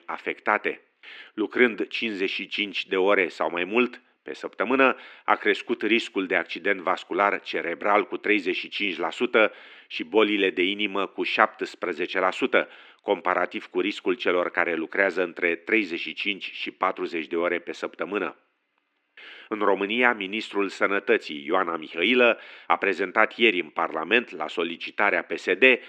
afectate. Lucrând 55 de ore sau mai mult pe săptămână, a crescut riscul de accident vascular cerebral cu 35% și bolile de inimă cu 17%, comparativ cu riscul celor care lucrează între 35 și 40 de ore pe săptămână. În România, Ministrul Sănătății, Ioana Mihailă, a prezentat ieri în Parlament, la solicitarea PSD,